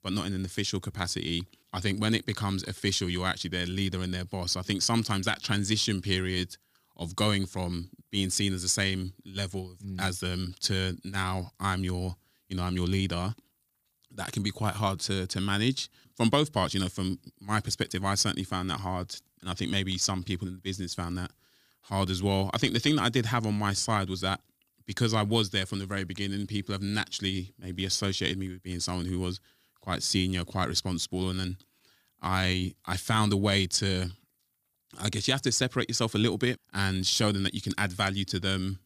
but not in an official capacity, I think when it becomes official, you're actually their leader and their boss. So I think sometimes that transition period of going from being seen as the same level mm. as them to now I'm your, you know, I'm your leader that can be quite hard to, to manage from both parts you know from my perspective i certainly found that hard and i think maybe some people in the business found that hard as well i think the thing that i did have on my side was that because i was there from the very beginning people have naturally maybe associated me with being someone who was quite senior quite responsible and then i i found a way to i guess you have to separate yourself a little bit and show them that you can add value to them